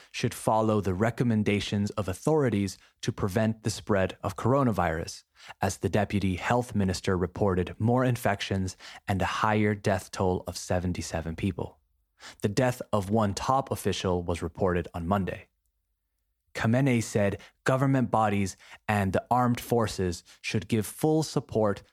should follow the recommendations of authorities to prevent the spread of coronavirus, as the Deputy Health Minister reported more infections and a higher death toll of 77 people. The death of one top official was reported on Monday. Khamenei said government bodies and the armed forces should give full support